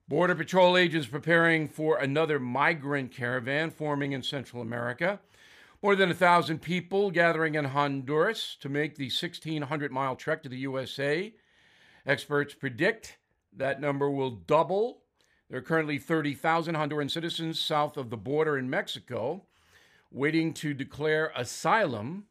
Border Patrol agents preparing for another migrant caravan forming in Central America. More than 1,000 people gathering in Honduras to make the 1,600 mile trek to the USA. Experts predict that number will double. There are currently 30,000 Honduran citizens south of the border in Mexico waiting to declare asylum